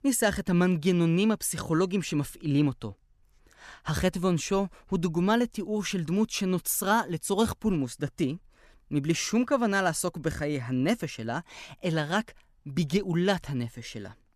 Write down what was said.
ניסח את המנגנונים הפסיכולוגיים שמפעילים אותו. החטא ועונשו הוא דוגמה לתיאור של דמות שנוצרה לצורך פולמוס דתי, מבלי שום כוונה לעסוק בחיי הנפש שלה, אלא רק בגאולת הנפש שלה.